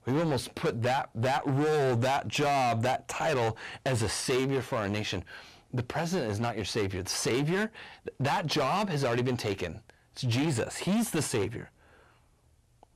We've almost put that, that role, that job, that title as a savior for our nation. The president is not your savior. The savior, that job has already been taken. It's Jesus, he's the savior.